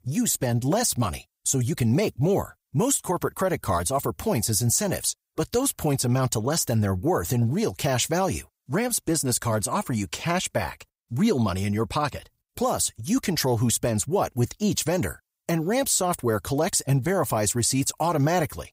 you spend less money so you can make more most corporate credit cards offer points as incentives but those points amount to less than their worth in real cash value ramp's business cards offer you cash back real money in your pocket plus you control who spends what with each vendor and RAMP software collects and verifies receipts automatically,